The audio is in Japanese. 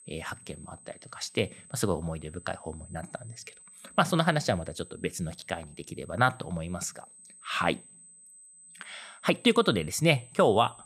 、発見もあったりとかして、すごい思い出深い訪問になったんですけど。まあ、その話はまたちょっと別の機会にできればなと思いますが。はい。はい。ということでですね、今日は